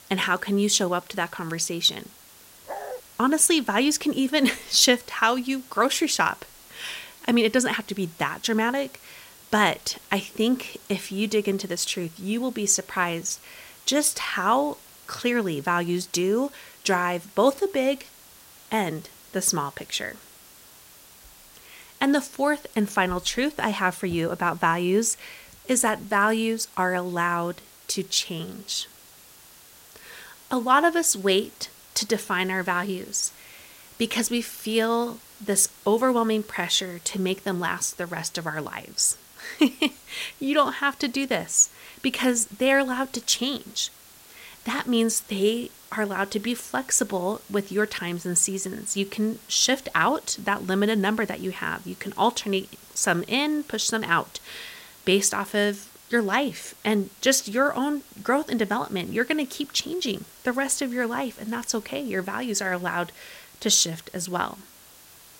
and how can you show up to that conversation honestly values can even shift how you grocery shop i mean it doesn't have to be that dramatic but i think if you dig into this truth you will be surprised just how Clearly, values do drive both the big and the small picture. And the fourth and final truth I have for you about values is that values are allowed to change. A lot of us wait to define our values because we feel this overwhelming pressure to make them last the rest of our lives. you don't have to do this because they are allowed to change. That means they are allowed to be flexible with your times and seasons. You can shift out that limited number that you have. You can alternate some in, push some out based off of your life and just your own growth and development. You're going to keep changing the rest of your life and that's okay. Your values are allowed to shift as well.